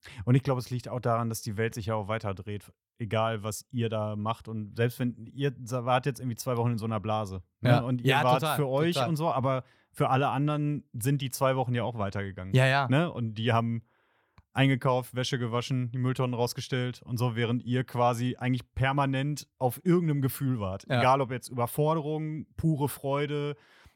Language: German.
Und ich glaube, es liegt auch daran, dass die Welt sich ja auch weiter dreht, egal was ihr da macht. Und selbst wenn ihr wart jetzt irgendwie zwei Wochen in so einer Blase. Ja. Ne? Und ihr ja, wart total, für euch total. und so, aber für alle anderen sind die zwei Wochen ja auch weitergegangen. Ja, ja. Ne? Und die haben eingekauft, Wäsche gewaschen, die Mülltonnen rausgestellt und so, während ihr quasi eigentlich permanent auf irgendeinem Gefühl wart. Ja. Egal ob jetzt Überforderung, pure Freude,